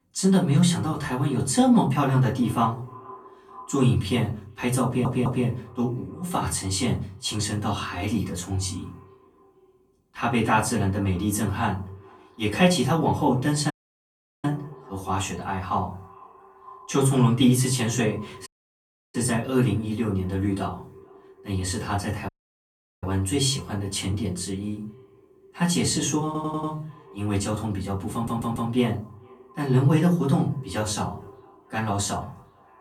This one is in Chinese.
真的没有想到台湾有这么漂亮的地方，做影片、拍照片都无法呈现亲身到海里的冲击。”他被大自然的美丽震撼，也开启他往后登山和滑雪的爱好。邱松荣第一次潜水是在二零一六年的绿岛。那也是他在台湾最喜欢的浅点之一。他解释说，因为交通比较不方便，但人为的活动比较少，干扰少